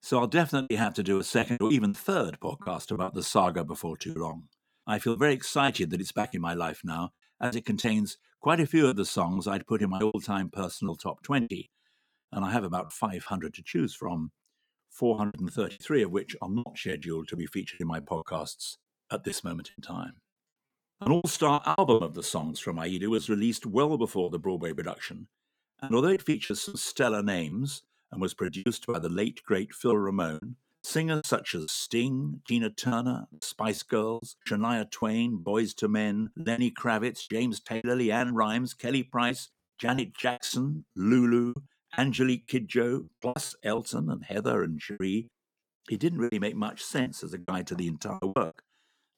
so i'll definitely have to do a second or even third podcast about the saga before too long i feel very excited that it's back in my life now as it contains quite a few of the songs i'd put in my all time personal top 20 and i have about 500 to choose from. 433 of which are not scheduled to be featured in my podcasts at this moment in time. An all star album of the songs from Aida was released well before the Broadway production, and although it features some stellar names and was produced by the late, great Phil Ramone, singers such as Sting, Tina Turner, The Spice Girls, Shania Twain, Boys to Men, Lenny Kravitz, James Taylor, Leanne Rhimes, Kelly Price, Janet Jackson, Lulu, angelique kidjo plus elton and heather and cherie it didn't really make much sense as a guide to the entire work